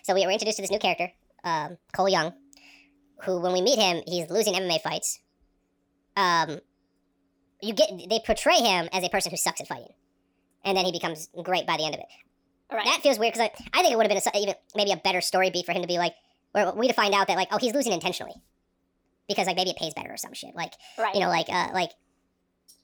so we were introduced to this new character um cole young who when we meet him he's losing mma fights um you get they portray him as a person who sucks at fighting and then he becomes great by the end of it right that feels weird cuz i i think it would have been a even maybe a better story beat for him to be like where we to find out that like oh he's losing intentionally because like maybe it pays better or some shit like right you know like uh like